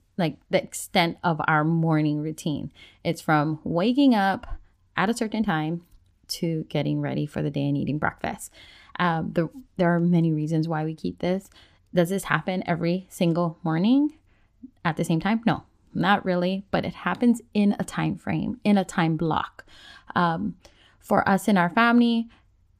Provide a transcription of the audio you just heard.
like the extent of our morning routine it's from waking up at a certain time to getting ready for the day and eating breakfast um, the, there are many reasons why we keep this does this happen every single morning at the same time no not really but it happens in a time frame in a time block um, for us in our family